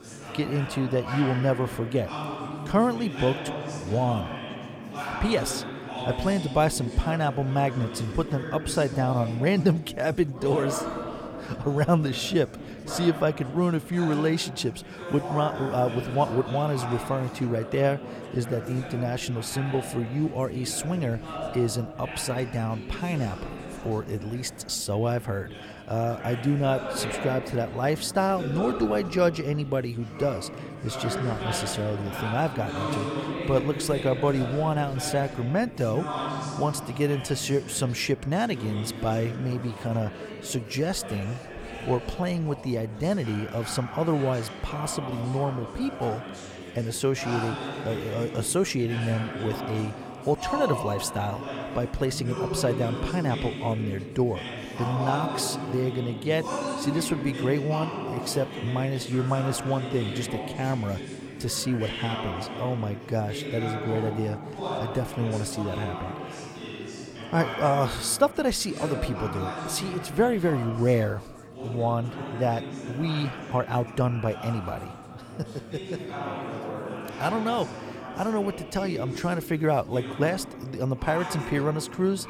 get into that you will never forget? Currently booked one. PS: I plan to buy some pineapple magnets and put them upside down on random cabin doors. Around the ship, see if I could ruin a few relationships. What Juan is referring to right there is that the international symbol for you are a swinger is an upside down pineapple, or at least so I've heard. Uh, I do not subscribe to that lifestyle, nor do I judge anybody who does. It's just not necessarily the thing I've gotten into. But it looks like our buddy Juan out in Sacramento wants to get into some ship by maybe kind of suggesting or playing with the identity of some otherwise possibly normal people and associating uh, uh, associating them with a alternative lifestyle by placing an upside down pineapple on their door the knocks they're going to get see this would be great one except minus your minus one thing just a camera to see what happens oh my gosh that is a great idea i definitely want to see that happen all right, uh, stuff that I see other people do. See, it's very, very rare, Juan, that we are outdone by anybody. I don't know. I don't know what to tell you. I'm trying to figure out. Like last, on the Pirates and Pier Runners cruise,